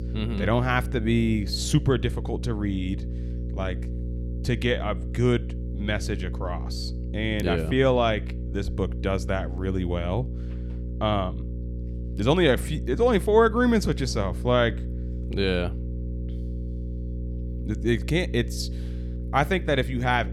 They don't have to be super difficult to read, like to get a good message across. And yeah. I feel like this book does that really well. Um, there's only a few. It's only four agreements with yourself. Like, yeah, it, it can't. It's. I think that if you have